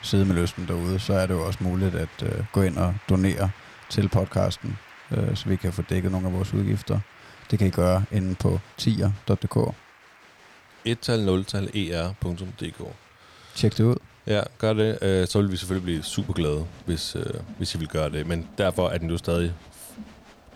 sidde med lysten derude, så er det jo også muligt, at øh, gå ind og donere til podcasten, øh, så vi kan få dækket nogle af vores udgifter. Det kan I gøre inde på tier.dk. 1-0-er.dk Tjek det ud. Ja, gør det. Så vil vi selvfølgelig blive super glade hvis, øh, hvis I vil gøre det. Men derfor er den jo stadig